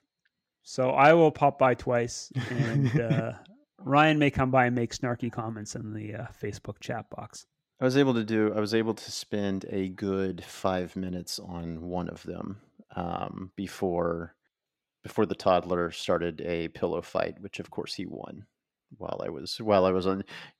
so i will pop by twice and uh, ryan may come by and make snarky comments in the uh, facebook chat box. I was able to do. I was able to spend a good five minutes on one of them um, before before the toddler started a pillow fight, which of course he won. While I was while I was on,